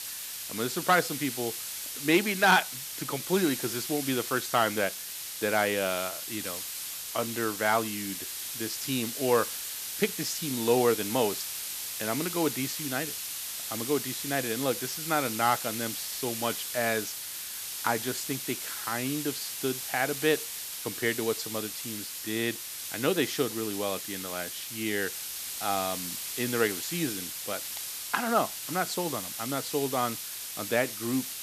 nine. I'm gonna surprise some people. Maybe not to completely, because this won't be the first time that that I, uh, you know, undervalued this team or picked this team lower than most. And I'm gonna go with DC United. I'm gonna go with DC United. And look, this is not a knock on them so much as I just think they kind of stood pat a bit compared to what some other teams did. I know they showed really well at the end of last year um, in the regular season, but I don't know. I'm not sold on them. I'm not sold on. On that group,